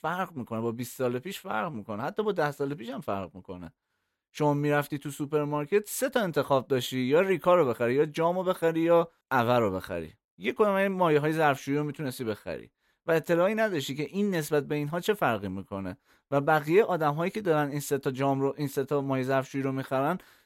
میکنه با 20 سال پیش فرق میکنه حتی با 10 سال پیش هم فرق میکنه شما میرفتی تو سوپرمارکت سه تا انتخاب داشتی یا ریکا رو بخری یا جام رو بخری یا اوه رو بخری یک کنم این مایه های زرفشوی رو میتونستی بخری و اطلاعی نداشتی که این نسبت به اینها چه فرقی میکنه و بقیه آدم هایی که دارن این سه تا مایه زرفشوی رو میخرن